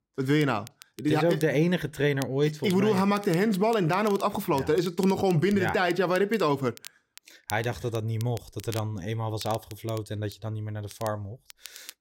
Wat wil je nou? Hij is ook de enige trainer ooit. Ik bedoel, mij. hij maakt de hensbal en daarna wordt afgefloten. Dan ja. is het toch nog gewoon binnen ja. de tijd. Ja, waar heb je het over? Hij dacht dat dat niet mocht. Dat er dan eenmaal was afgevloten. en dat je dan niet meer naar de farm mocht.